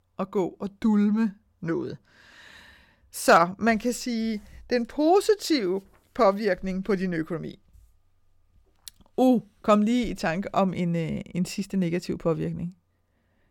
at gå og dulme, noget. Så man kan sige, den positive påvirkning på din økonomi, uh, kom lige i tanke om en øh, en sidste negativ påvirkning